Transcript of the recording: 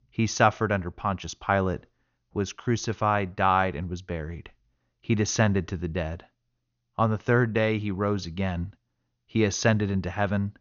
He suffered under Pontius Pilate, was crucified, died, and was buried. He descended to the dead. On the third day, he rose again. He ascended into heaven